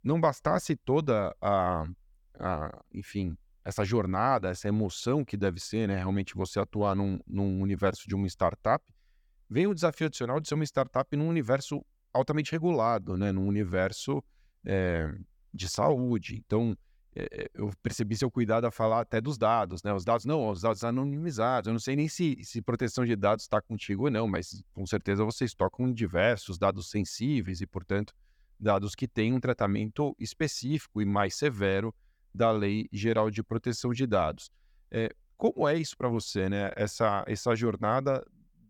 Não bastasse toda a, a, enfim, essa jornada, essa emoção que deve ser né, realmente você atuar num, num universo de uma startup. Vem o desafio adicional de ser uma startup num universo altamente regulado, né, num universo é, de saúde. Então é, eu percebi seu cuidado a falar até dos dados, né? Os dados, não, os dados anonimizados. Eu não sei nem se, se proteção de dados está contigo ou não, mas com certeza vocês tocam diversos dados sensíveis e portanto dados que tem um tratamento específico e mais severo da Lei Geral de Proteção de Dados. É, como é isso para você, né? Essa, essa jornada